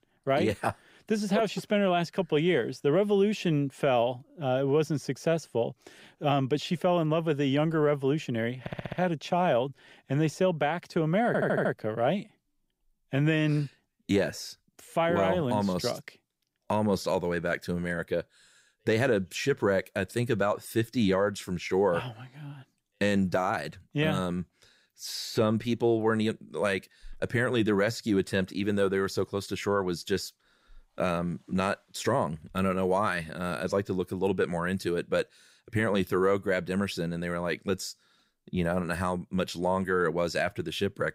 Right. Yeah. This is how she spent her last couple of years. The Revolution fell; uh, it wasn't successful. Um, but she fell in love with a younger revolutionary, had a child, and they sailed back to America. Right. And then. Yes. Fire well, Island almost, struck. Almost all the way back to America. They had a shipwreck, I think, about 50 yards from shore. Oh, my God. And died. Yeah. Um, some people were, ne- like, apparently the rescue attempt, even though they were so close to shore, was just um, not strong. I don't know why. Uh, I'd like to look a little bit more into it. But apparently Thoreau grabbed Emerson, and they were like, let's, you know, I don't know how much longer it was after the